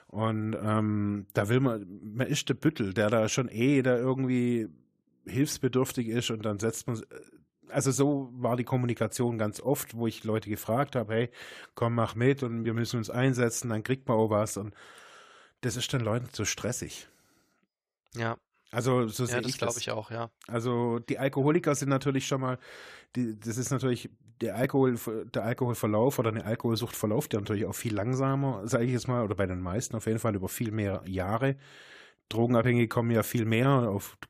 und ähm, da will man, man ist der Büttel, der da schon eh da irgendwie hilfsbedürftig ist und dann setzt man. Also so war die Kommunikation ganz oft, wo ich Leute gefragt habe, hey, komm, mach mit und wir müssen uns einsetzen, dann kriegt man auch was und das ist den Leuten zu stressig. Ja. Also, so sehe ich. Ja, das glaube ich auch, ja. Also, die Alkoholiker sind natürlich schon mal, die, das ist natürlich der Alkohol, der Alkoholverlauf oder eine Alkoholsucht verlauft ja natürlich auch viel langsamer, sage ich jetzt mal, oder bei den meisten auf jeden Fall über viel mehr Jahre. Drogenabhängige kommen ja viel mehr